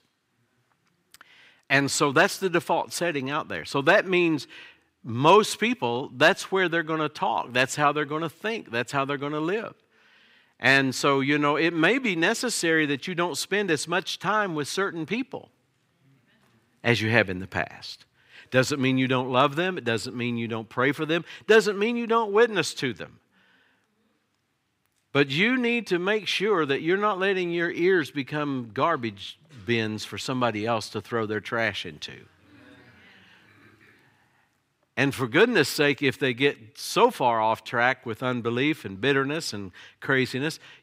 And so that's the default setting out there. So that means most people, that's where they're going to talk, that's how they're going to think, that's how they're going to live. And so, you know, it may be necessary that you don't spend as much time with certain people as you have in the past. Doesn't mean you don't love them. It doesn't mean you don't pray for them. Doesn't mean you don't witness to them. But you need to make sure that you're not letting your ears become garbage bins for somebody else to throw their trash into. And for goodness sake, if they get so far off track with unbelief and bitterness and craziness,